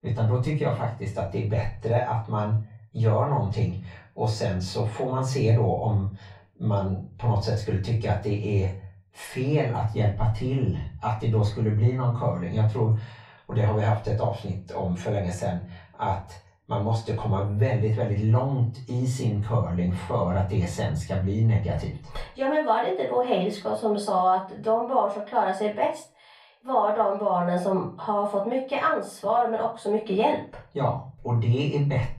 Utan då tycker jag faktiskt att det är bättre att man gör någonting och sen så får man se då om man på något sätt skulle tycka att det är fel att hjälpa till, att det då skulle bli någon körling. Jag tror, och det har vi haft ett avsnitt om för länge sedan, att man måste komma väldigt, väldigt långt i sin körling för att det sen ska bli negativt. Ja, men var det inte Bo Hejlesgård som sa att de barn som klarar sig bäst var de barnen som har fått mycket ansvar men också mycket hjälp? Ja. Och det är